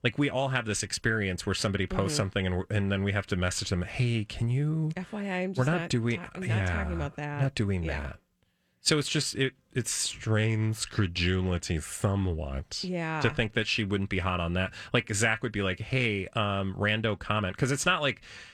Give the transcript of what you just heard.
like we all have this experience where somebody posts mm-hmm. something and, we're, and then we have to message them hey can you FYI I'm just We're not, not doing We're ta- yeah, not talking about that. Not doing that. Yeah. So it's just it, it strains credulity somewhat. Yeah, to think that she wouldn't be hot on that. Like Zach would be like, "Hey, um, rando comment," because it's not like